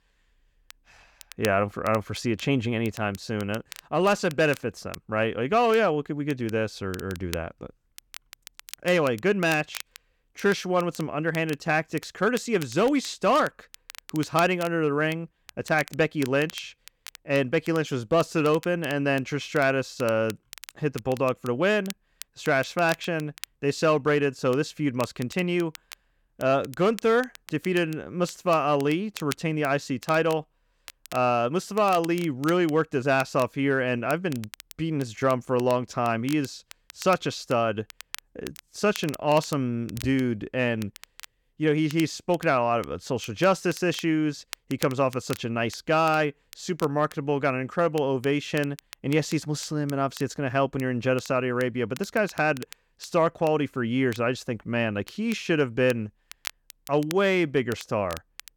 yeah, I don't, I don't foresee it changing anytime soon unless it benefits them, right? Like, oh, yeah, well, could, we could do this or, or do that. But anyway, good match. Trish won with some underhanded tactics, courtesy of Zoe Stark, who was hiding under the ring, attacked Becky Lynch. And Becky Lynch was busted open, and then Trish Stratus uh, hit the Bulldog for the win. Stratus faction They celebrated, so this feud must continue. Uh, Gunther defeated Mustafa Ali to retain the IC title. Uh, Mustafa Ali really worked his ass off here, and I've been beating his drum for a long time. He is such a stud. Such an awesome dude. And, you know, he, he's spoken out a lot about social justice issues. He comes off as such a nice guy, super marketable, got an incredible ovation, and yes, he's Muslim and obviously it's going to help when you're in Jeddah, Saudi Arabia, but this guy's had star quality for years. I just think man, like he should have been a way bigger star